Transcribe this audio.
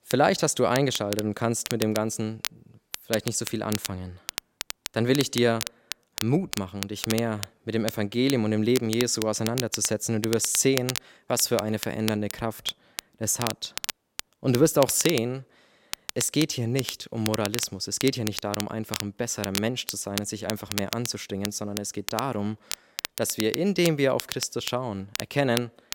Vielleicht hast du eingeschaltet und kannst mit dem Ganzen vielleicht nicht so viel anfangen. Dann will ich dir Mut machen, dich mehr mit dem Evangelium und dem Leben Jesu auseinanderzusetzen und du wirst sehen, was für eine verändernde Kraft es hat. Und du wirst auch sehen, es geht hier nicht um Moralismus, es geht hier nicht darum, einfach ein besserer Mensch zu sein und sich einfach mehr anzustringen, sondern es geht darum, dass wir, indem wir auf Christus schauen, erkennen,